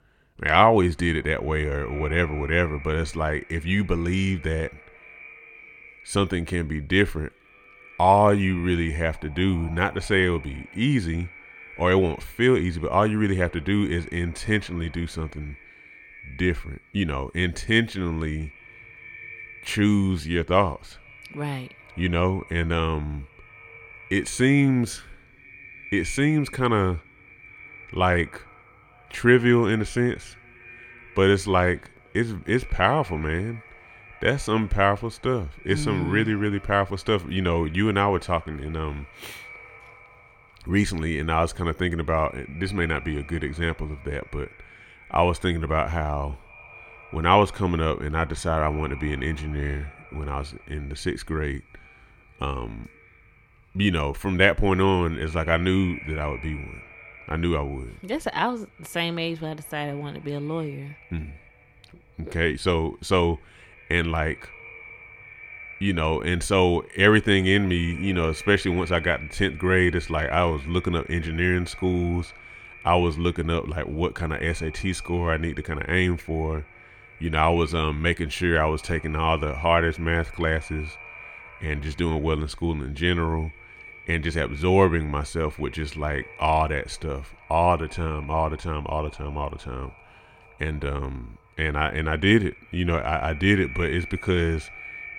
I, mean, I always did it that way or whatever, whatever. But it's like, if you believe that something can be different, all you really have to do, not to say it'll be easy or it won't feel easy, but all you really have to do is intentionally do something different, you know, intentionally. Choose your thoughts. Right. You know, and um it seems it seems kinda like trivial in a sense, but it's like it's it's powerful, man. That's some powerful stuff. It's mm-hmm. some really, really powerful stuff. You know, you and I were talking and um recently, and I was kind of thinking about this may not be a good example of that, but I was thinking about how when i was coming up and i decided i wanted to be an engineer when i was in the 6th grade um you know from that point on it's like i knew that i would be one i knew i would yes I, I was the same age when i decided i wanted to be a lawyer hmm. okay so so and like you know and so everything in me you know especially once i got the 10th grade it's like i was looking up engineering schools i was looking up like what kind of sat score i need to kind of aim for you know i was um, making sure i was taking all the hardest math classes and just doing well in school in general and just absorbing myself with just like all that stuff all the time all the time all the time all the time and um and i and i did it you know i, I did it but it's because